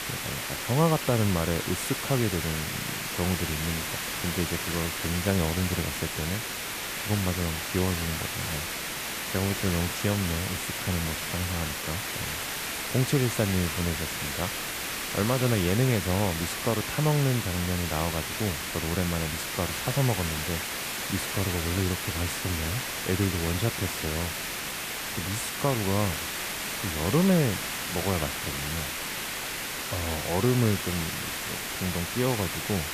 그리고 약간 형아 같다는 말에 으쓱하게 되는 경우들이 있는 것 같아요. 근데 이제 그걸 굉장히 어른들이 봤을 때는 그것마저 너무 귀여워지는 거죠. 네. 제가 볼때 너무 귀엽네요. 으쓱하는 모습 상상하니까. 네. 0714님이 보내주셨습니다. 얼마 전에 예능에서 미숫가루 타먹는 장면이 나와가지고 저도 오랜만에 미숫가루 사서 먹었는데 미숫가루가 원래 이렇게 맛있었나요? 애들도 원샷했어요. 이게 미숫가루가 또 여름에 먹어야 맛있거든요. 어, 얼음을 좀 이렇게 동동 띄워가지고